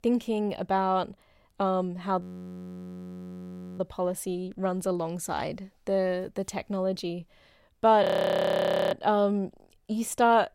thinking about um, how the policy runs alongside the the technology, but um, you start